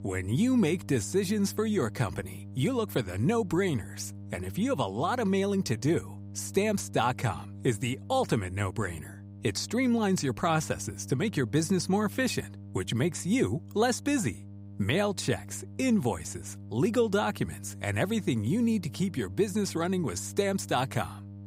when you make decisions for your company, you look for the no-brainers. And if you have a lot of mailing to do, Stamps.com is the ultimate no-brainer. It streamlines your processes to make your business more efficient, which makes you less busy. Mail checks, invoices, legal documents, and everything you need to keep your business running with Stamps.com